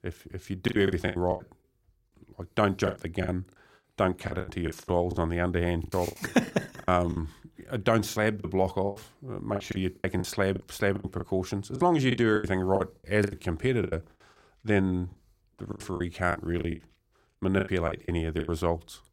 If if you do everything right, like don't jump the gun, don't cut into your footholds on the underhand chop, um, uh, don't slab the block off. Uh, make sure you're taking slab slabbing precautions. As long as you do everything right as a competitor, then the referee can't really manipulate any of the results.